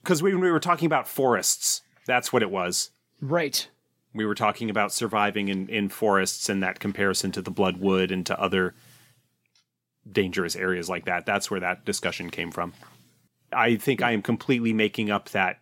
Because when we were talking about forests, that's what it was. Right. We were talking about surviving in, in forests and that comparison to the Bloodwood and to other dangerous areas like that. That's where that discussion came from. I think yeah. I am completely making up that